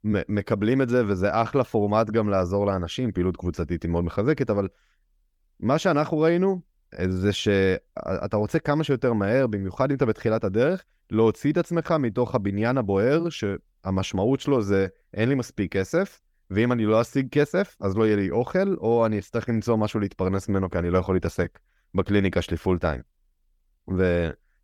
מקבלים את זה, וזה אחלה פורמט גם לעזור לאנשים, פעילות קבוצתית היא מאוד מחזקת, אבל מה שאנחנו ראינו זה שאתה רוצה כמה שיותר מהר, במיוחד אם אתה בתחילת הדרך, להוציא את עצמך מתוך הבניין הבוער, שהמשמעות שלו זה אין לי מספיק כסף, ואם אני לא אשיג כסף, אז לא יהיה לי אוכל, או אני אצטרך למצוא משהו להתפרנס ממנו, כי אני לא יכול להתעסק בקליניקה שלי פול טיים.